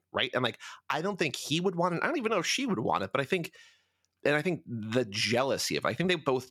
Right. And like, I don't think he would want it. I don't even know if she would want it, but I think, and I think the jealousy of, it. I think they both